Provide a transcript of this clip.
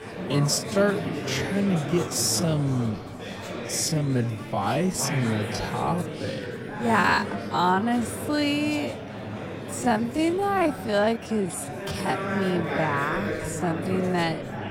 and start trying to get some some advice on the topic yeah honestly something that i feel like has kept me back something that